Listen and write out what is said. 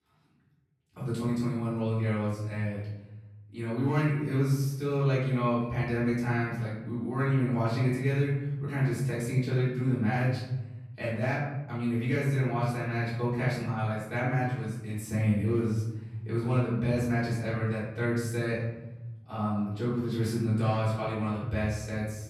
of the 2021 Roland Garros, and you know we weren't. It was still like you know pandemic times. Like we weren't even watching it together. We're kind of just texting each other through the match, and that. I mean, if you guys didn't watch that match, go catch some highlights. That match was insane. It was, it was one of the best matches ever. That third set, um, Jokovic versus Nadal is probably one of the best sets